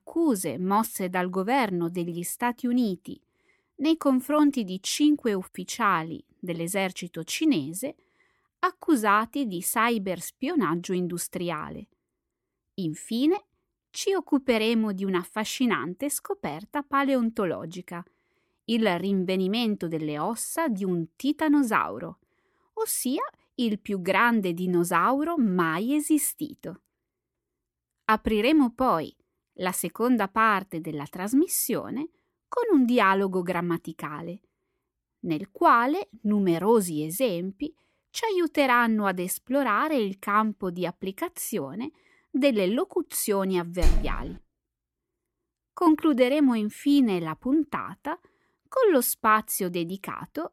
mosse dal governo degli Stati Uniti nei confronti di cinque ufficiali dell'esercito cinese accusati di cyberspionaggio industriale. Infine ci occuperemo di un'affascinante scoperta paleontologica, il rinvenimento delle ossa di un titanosauro, ossia il più grande dinosauro mai esistito. Apriremo poi la seconda parte della trasmissione con un dialogo grammaticale nel quale numerosi esempi ci aiuteranno ad esplorare il campo di applicazione delle locuzioni avverbiali. Concluderemo infine la puntata con lo spazio dedicato